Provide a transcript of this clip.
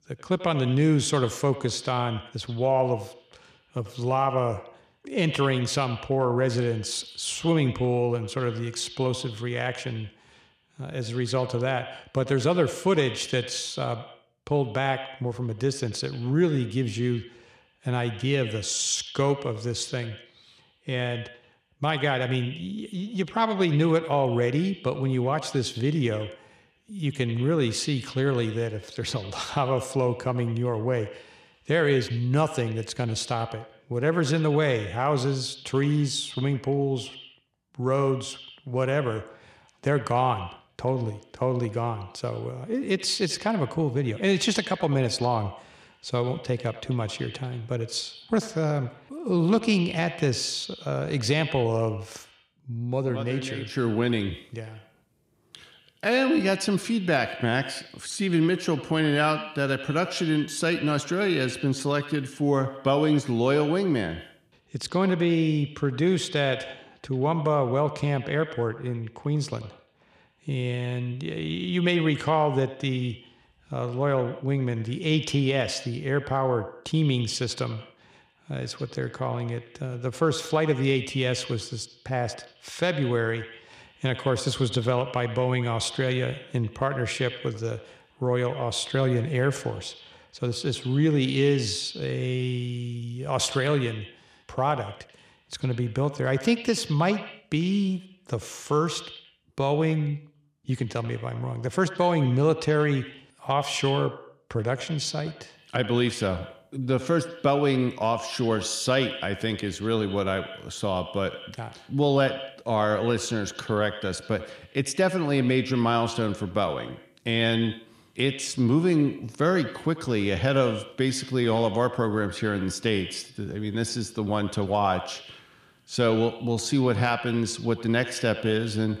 the clip on the news sort of focused on this wall of of lava entering some poor resident's swimming pool and sort of the explosive reaction. As a result of that. But there's other footage that's uh, pulled back more from a distance that really gives you an idea of the scope of this thing. And my God, I mean, y- you probably knew it already, but when you watch this video, you can really see clearly that if there's a lava flow coming your way, there is nothing that's going to stop it. Whatever's in the way houses, trees, swimming pools, roads, whatever they're gone. Totally, totally gone. So uh, it, it's it's kind of a cool video. And it's just a couple minutes long, so it won't take up too much of your time, but it's worth um, looking at this uh, example of Mother, Mother Nature. you Nature winning. Yeah. And we got some feedback, Max. Stephen Mitchell pointed out that a production site in Australia has been selected for Boeing's Loyal Wingman. It's going to be produced at Toowoomba Wellcamp Airport in Queensland. And you may recall that the uh, loyal wingman, the ATS, the air power teaming system, uh, is what they're calling it. Uh, the first flight of the ATS was this past February. And of course, this was developed by Boeing Australia in partnership with the Royal Australian Air Force. So this this really is a Australian product. It's going to be built there. I think this might be the first Boeing, you can tell me if I'm wrong. The first Boeing military offshore production site? I believe so. The first Boeing offshore site, I think is really what I saw, but ah. we'll let our listeners correct us, but it's definitely a major milestone for Boeing and it's moving very quickly ahead of basically all of our programs here in the states. I mean, this is the one to watch. So we'll we'll see what happens, what the next step is and